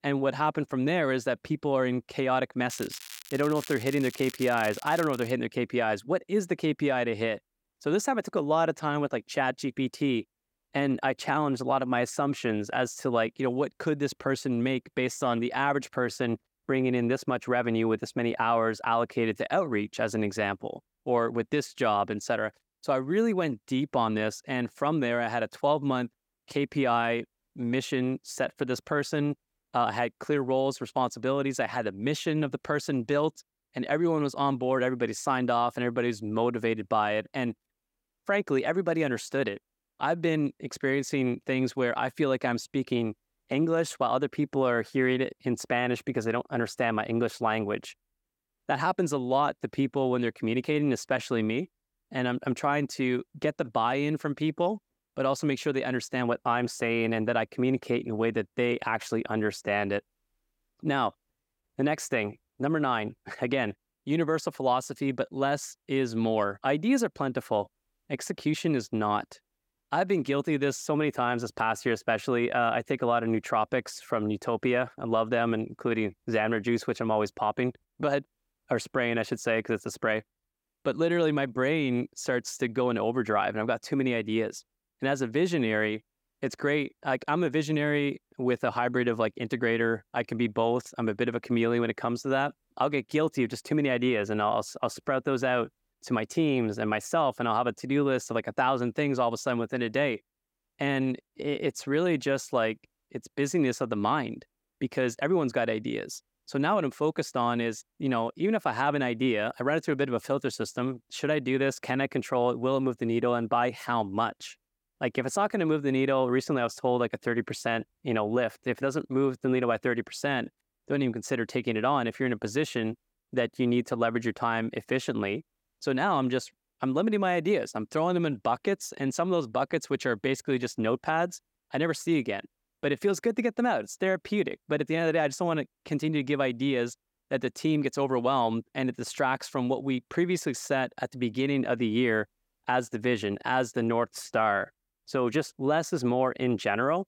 And what happened from there is that people are in chaotic messes. They don't know if they're hitting their KPIs. I don't know if they're hitting their KPIs. What is the KPI to hit? So, this time I took a lot of time with like Chat GPT and I challenged a lot of my assumptions as to like, you know, what could this person make based on the average person bringing in this much revenue with this many hours allocated to outreach, as an example, or with this job, et cetera. So, I really went deep on this. And from there, I had a 12 month KPI mission set for this person. Uh, I had clear roles, responsibilities. I had a mission of the person built, and everyone was on board. Everybody signed off, and everybody's motivated by it. And frankly, everybody understood it. I've been experiencing things where I feel like I'm speaking English while other people are hearing it in Spanish because they don't understand my English language. That happens a lot to people when they're communicating, especially me. And I'm, I'm trying to get the buy in from people but also make sure they understand what I'm saying and that I communicate in a way that they actually understand it. Now, the next thing, number nine, again, universal philosophy, but less is more. Ideas are plentiful, execution is not. I've been guilty of this so many times this past year, especially. Uh, I take a lot of nootropics from Nootopia. I love them, including Xander juice, which I'm always popping, but, or spraying, I should say, because it's a spray. But literally my brain starts to go into overdrive and I've got too many ideas. And as a visionary, it's great. Like I'm a visionary with a hybrid of like integrator. I can be both. I'm a bit of a chameleon when it comes to that. I'll get guilty of just too many ideas and I'll I'll sprout those out to my teams and myself and I'll have a to-do list of like a thousand things all of a sudden within a day. And it's really just like it's busyness of the mind because everyone's got ideas. So now what I'm focused on is, you know, even if I have an idea, I run it through a bit of a filter system. Should I do this? Can I control it? Will it move the needle? And by how much? like if it's not going to move the needle, recently I was told like a 30% you know lift, if it doesn't move the needle by 30%, don't even consider taking it on if you're in a position that you need to leverage your time efficiently. So now I'm just I'm limiting my ideas. I'm throwing them in buckets and some of those buckets which are basically just notepads, I never see again. But it feels good to get them out. It's therapeutic. But at the end of the day, I just don't want to continue to give ideas that the team gets overwhelmed and it distracts from what we previously set at the beginning of the year as the vision, as the north star. So just less is more in general,